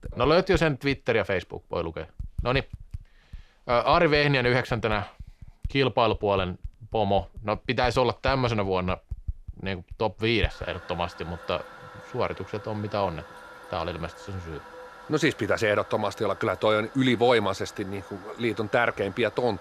No löytyy jo sen Twitter ja Facebook, voi lukea. No niin, Ari Vehniäinen yhdeksäntenä kilpailupuolen pomo, no pitäisi olla tämmöisenä vuonna niin kuin top viidessä ehdottomasti, mutta suoritukset on mitä on, tämä oli ilmeisesti se syy. No siis pitäisi ehdottomasti olla. Kyllä toi on ylivoimaisesti niin liiton tärkeimpiä